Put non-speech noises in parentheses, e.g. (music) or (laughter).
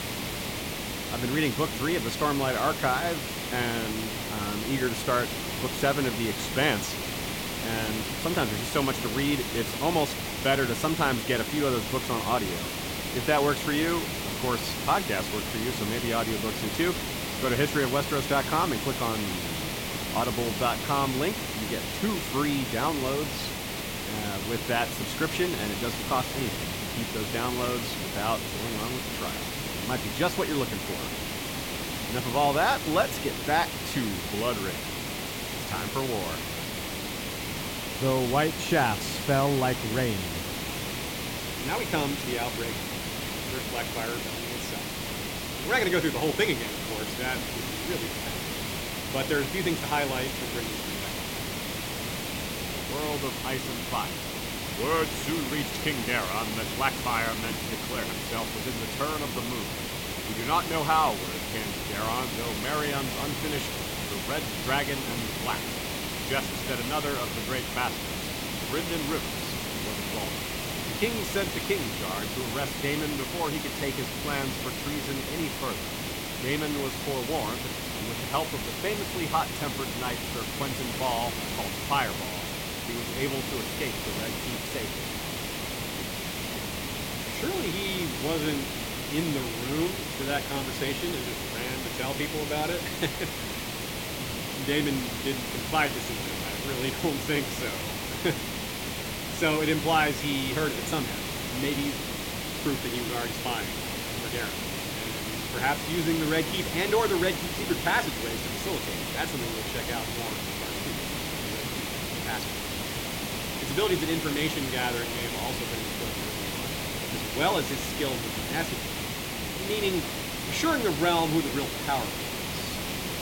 I've been reading Book 3 of the Stormlight Archive, and I'm eager to start Book 7 of The Expanse. And sometimes there's just so much to read, it's almost better to sometimes get a few of those books on audio. If that works for you, of course, podcasts work for you, so maybe audiobooks do too. Go to historyofwesteros.com and click on the... Audible.com link, you get two free downloads uh, with that subscription, and it doesn't cost anything. You can keep those downloads without going on with the trial. It might be just what you're looking for. Enough of all that. Let's get back to Blood Raven. It's time for war. The White Shafts Fell Like Rain. Now we come to the outbreak of the first Black Fire Rebellion itself. We're not gonna go through the whole thing again, of course. That would be really repetitive. But there are a few things to highlight from Brynden's perspective. The World of Ice and Fire. Word soon reached King Daron that Blackfire meant to declare himself within the turn of the moon. We do not know how word came to Daron, though Marion's unfinished The Red Dragon and the Black suggests that another of the great bastards, Brynden Rivers, was involved. The king sent the king's guard to arrest Damon before he could take his plans for treason any further. Damon was forewarned, and with the help of the famously hot tempered knight Sir Quentin Ball, called Fireball, he was able to escape the Red Keep safely. Surely he wasn't in the room for that conversation and just ran to tell people about it? (laughs) Damon didn't confide this in him. I really don't think so. (laughs) so it implies he heard of it somehow. Maybe proof that he was already spying. For Daron, and perhaps using the Red Keep and or the Red Keep secret passageways to facilitate it. That's something we'll check out more in part two: the Red Keep and the Passageways. His abilities at information gathering may have also been in play early on, as well as his skills with messaging, meaning assuring the realm who the real power was,